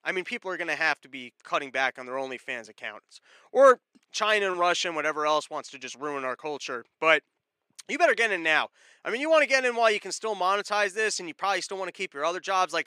I mean, people are going to have to be cutting back on their OnlyFans accounts. Or China and Russia and whatever else wants to just ruin our culture. But you better get in now i mean you want to get in while you can still monetize this and you probably still want to keep your other jobs